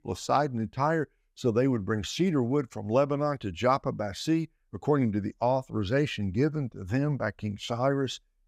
of sidon and tyre so they would bring cedar wood from lebanon to joppa by sea according to the authorization given to them by king cyrus